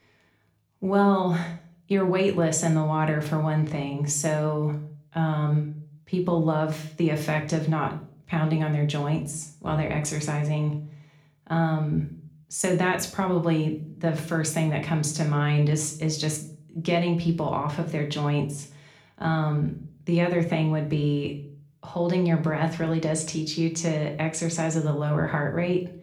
Well, you're weightless in the water for one thing, so um, people love the effect of not pounding on their joints while mm. they're exercising. Um, so that's probably the first thing that comes to mind: is is just getting people off of their joints. Um, the other thing would be holding your breath. Really does teach you to exercise at a lower heart rate.